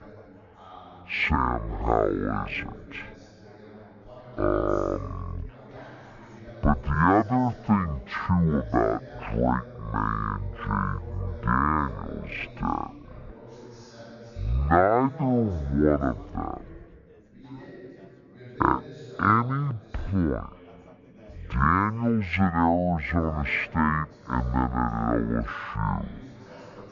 Sam Howell isn't. Um, but the other thing too about Drake May and Jaden Daniels, Denton. Neither one of them at any point, Daniels at Arizona State and then at LSU,